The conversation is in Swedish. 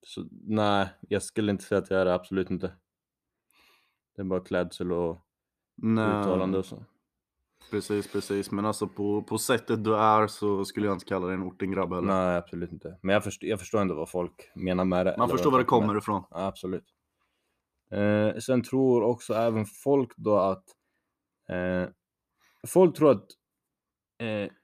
Så nej, jag skulle inte säga att jag är det, absolut inte Det är bara klädsel och nej. Uttalande och så Precis, precis, men alltså på, på sättet du är så skulle jag inte kalla dig en ortengrabb Nej, absolut inte. Men jag, först, jag förstår ändå vad folk menar med det Man förstår vad var det kommer det. ifrån? Ja, absolut eh, Sen tror också även folk då att eh, Folk tror att